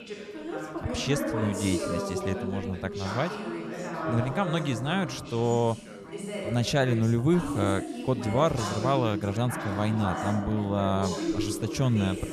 общественную деятельность, если это можно так назвать. Наверняка многие знают, что в начале нулевых кот Дивар разрывала гражданская война. Там было ожесточенное